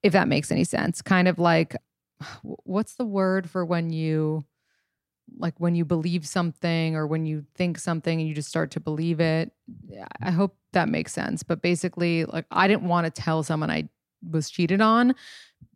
if that makes any sense kind of like what's the word for when you like when you believe something or when you think something and you just start to believe it i hope that makes sense. But basically, like, I didn't want to tell someone I was cheated on